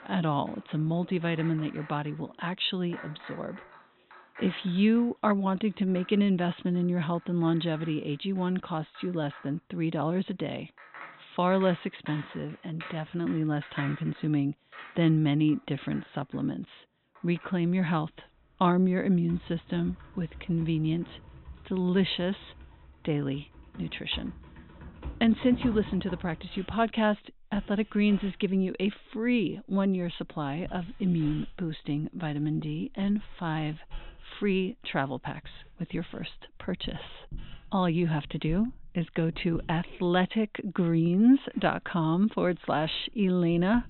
at all. It's a multivitamin that your body will actually absorb. If you are wanting to make an investment in your health and longevity, AG1 costs you less than $3 a day. Far less expensive and definitely less time consuming than many different supplements. Reclaim your health, arm your immune system with convenient, delicious daily nutrition. And since you listen to the Practice You podcast, Athletic Greens is giving you a free one year supply of immune boosting vitamin D and five free travel packs with your first purchase. All you have to do is go to athleticgreens.com forward slash Elena.